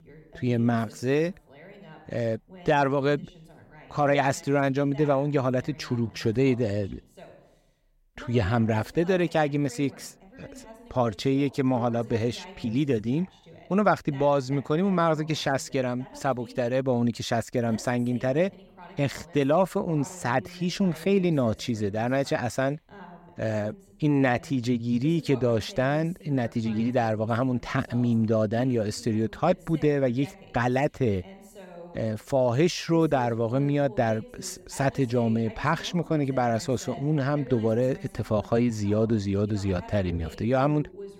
توی مغزه در واقع کارهای اصلی رو انجام میده و اون یه حالت چروک شده ده. توی هم رفته داره که اگه مثل یک پارچه که ما حالا بهش پیلی دادیم اونو وقتی باز میکنیم اون مغزه که 60 گرم سبکتره با اونی که 60 گرم سنگین اختلاف اون سطحیشون خیلی ناچیزه در نتیجه اصلا این نتیجه گیری که داشتن این نتیجه گیری در واقع همون تعمیم دادن یا استریوتایپ بوده و یک غلطه. فاهش رو در واقع میاد در سطح جامعه پخش میکنه که بر اساس اون هم دوباره اتفاقهای زیاد و زیاد و زیادتری میافته یا همون